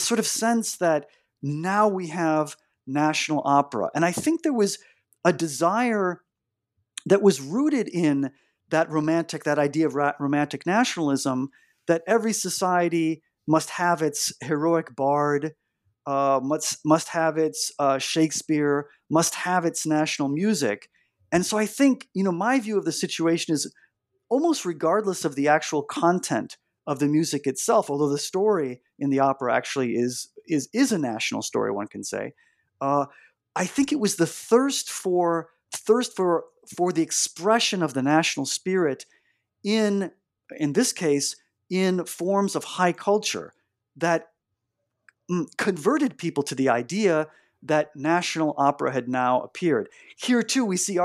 sort of sense that now we have national opera. And I think there was a desire that was rooted in that romantic, that idea of ra- romantic nationalism, that every society must have its heroic bard, uh, must, must have its uh, Shakespeare, must have its national music. And so I think, you know, my view of the situation is almost regardless of the actual content. Of the music itself, although the story in the opera actually is, is, is a national story, one can say. Uh, I think it was the thirst, for, thirst for, for the expression of the national spirit in, in this case, in forms of high culture that mm, converted people to the idea that national opera had now appeared. Here, too, we see